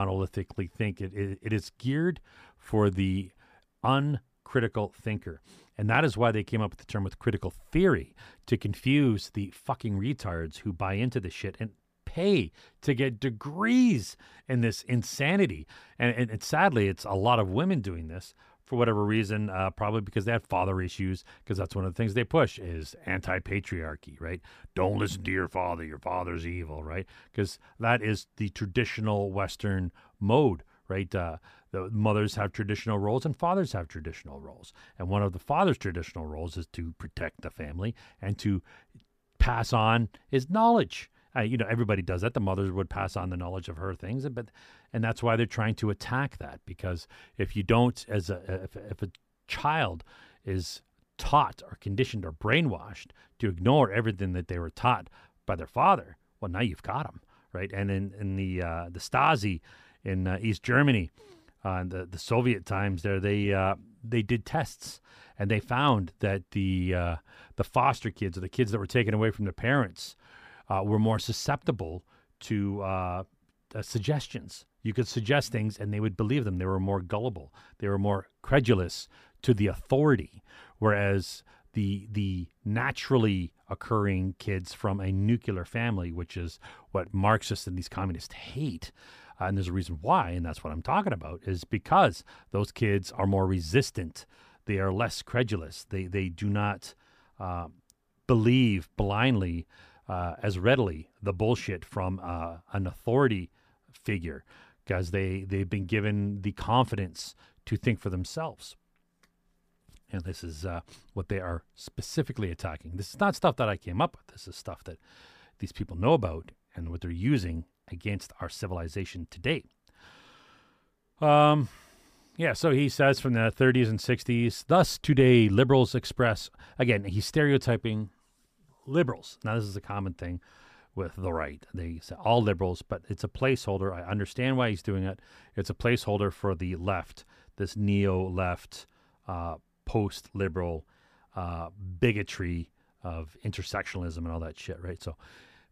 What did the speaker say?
think it it, it is geared for the un critical thinker and that is why they came up with the term with critical theory to confuse the fucking retards who buy into this shit and pay to get degrees in this insanity and, and, and sadly it's a lot of women doing this for whatever reason uh, probably because they have father issues because that's one of the things they push is anti-patriarchy right don't listen to your father your father's evil right because that is the traditional western mode Right, uh, the mothers have traditional roles and fathers have traditional roles. And one of the fathers' traditional roles is to protect the family and to pass on his knowledge. Uh, you know, everybody does that. The mothers would pass on the knowledge of her things, and, but and that's why they're trying to attack that because if you don't, as a, if if a child is taught or conditioned or brainwashed to ignore everything that they were taught by their father, well, now you've got them, right? And in in the uh, the Stasi. In uh, East Germany, uh, in the, the Soviet times, there they uh, they did tests, and they found that the uh, the foster kids, or the kids that were taken away from their parents, uh, were more susceptible to uh, uh, suggestions. You could suggest things, and they would believe them. They were more gullible. They were more credulous to the authority. Whereas the the naturally occurring kids from a nuclear family, which is what Marxists and these communists hate. Uh, and there's a reason why, and that's what I'm talking about is because those kids are more resistant. They are less credulous. They, they do not uh, believe blindly uh, as readily the bullshit from uh, an authority figure because they, they've been given the confidence to think for themselves. And this is uh, what they are specifically attacking. This is not stuff that I came up with, this is stuff that these people know about and what they're using. Against our civilization today. Um, yeah, so he says from the 30s and 60s, thus today liberals express, again, he's stereotyping liberals. Now, this is a common thing with the right. They say all liberals, but it's a placeholder. I understand why he's doing it. It's a placeholder for the left, this neo left uh, post liberal uh, bigotry of intersectionalism and all that shit, right? So,